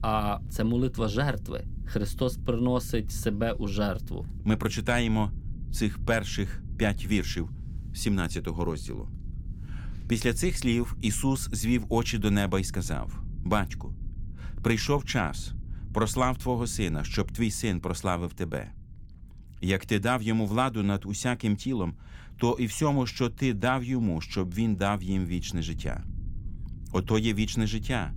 а це молитва жертви. Христос приносить себе у жертву. Ми прочитаємо цих перших п'ять віршів, 17-го розділу. Після цих слів Ісус звів очі до неба і сказав: Батьку, прийшов час, прослав Твого Сина, щоб твій син прославив тебе. Як ти дав йому владу над усяким тілом, то і всьому, що ти дав йому, щоб він дав їм вічне життя. Ото є вічне життя,